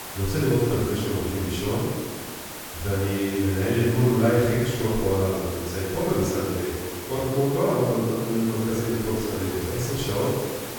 אני רוצה לראות אותם לפני שהם הולכים לישון, ואני מנהל ארגון אולי הכי קשוח בעולם, אנחנו נמצאים פה ובסן דייגו, בעוד מקומות בעולם, אבל המרכזים פה ובסן דייגו, זה עשר שעות